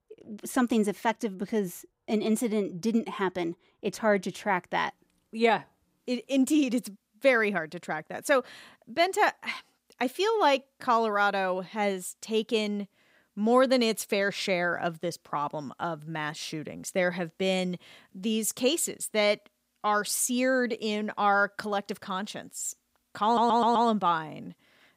something's effective because an incident didn't happen. It's hard to track that. Yeah, it, indeed, it's very hard to track that. So, Benta. I feel like Colorado has taken more than its fair share of this problem of mass shootings. There have been these cases that are seared in our collective conscience Columbine,